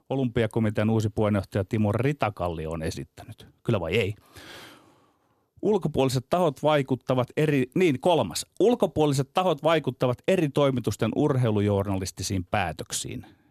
olympiakomitean uusi puheenjohtaja Timo Ritakalli on esittänyt? Kyllä vai ei? Ulkopuoliset tahot vaikuttavat eri, niin kolmas, ulkopuoliset tahot vaikuttavat eri toimitusten urheilujournalistisiin päätöksiin.